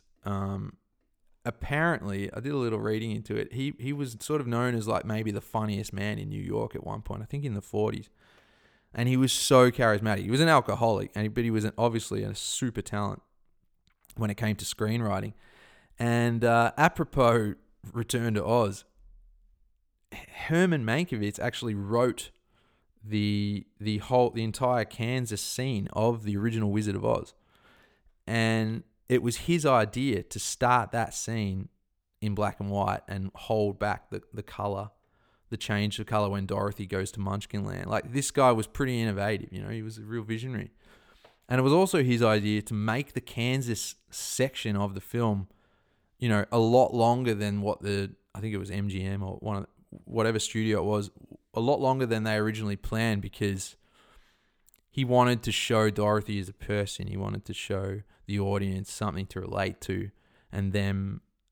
um, apparently, I did a little reading into it. He He was sort of known as like maybe the funniest man in New York at one point, I think in the 40s. And he was so charismatic. He was an alcoholic, but he was obviously a super talent when it came to screenwriting. And uh, apropos, Return to Oz, Herman Mankiewicz actually wrote the, the, whole, the entire Kansas scene of the original Wizard of Oz. And it was his idea to start that scene in black and white and hold back the, the color. The change of color when Dorothy goes to Munchkin Land. like this guy was pretty innovative. You know, he was a real visionary, and it was also his idea to make the Kansas section of the film, you know, a lot longer than what the I think it was MGM or one of whatever studio it was, a lot longer than they originally planned because he wanted to show Dorothy as a person. He wanted to show the audience something to relate to, and them